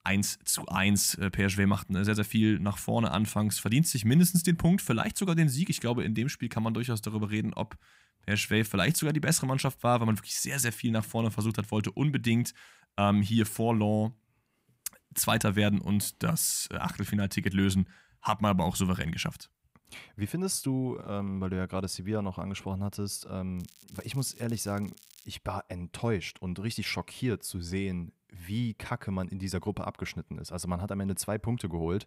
Eins zu eins PSV macht sehr sehr viel nach vorne anfangs verdient sich mindestens den Punkt vielleicht sogar den Sieg ich glaube in dem Spiel kann man durchaus darüber reden ob PSV vielleicht sogar die bessere Mannschaft war weil man wirklich sehr sehr viel nach vorne versucht hat wollte unbedingt ähm, hier Law Zweiter werden und das Achtelfinalticket lösen hat man aber auch souverän geschafft wie findest du ähm, weil du ja gerade Sevilla noch angesprochen hattest weil ähm, ich muss ehrlich sagen ich war enttäuscht und richtig schockiert zu sehen wie kacke man in dieser Gruppe abgeschnitten ist. Also man hat am Ende zwei Punkte geholt